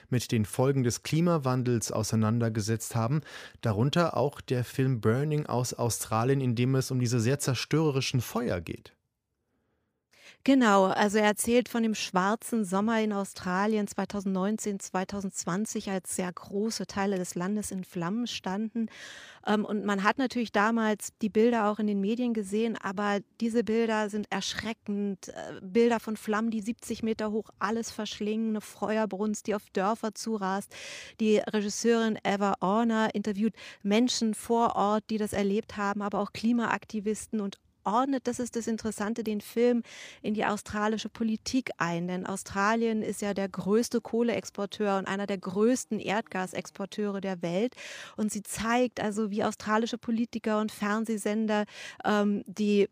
mit den Folgen des Klimawandels auseinandergesetzt haben. Darunter auch der Film Burning aus Australien, in dem es um diese sehr zerstörerischen Feuer geht. Genau, also er erzählt von dem schwarzen Sommer in Australien 2019, 2020, als sehr große Teile des Landes in Flammen standen und man hat natürlich damals die Bilder auch in den Medien gesehen, aber diese Bilder sind erschreckend, Bilder von Flammen, die 70 Meter hoch alles verschlingen, eine Feuerbrunst, die auf Dörfer zurast, die Regisseurin Eva Orner interviewt Menschen vor Ort, die das erlebt haben, aber auch Klimaaktivisten und das ist das Interessante: Den Film in die australische Politik ein. Denn Australien ist ja der größte Kohleexporteur und einer der größten Erdgasexporteure der Welt. Und sie zeigt also, wie australische Politiker und Fernsehsender, ähm, die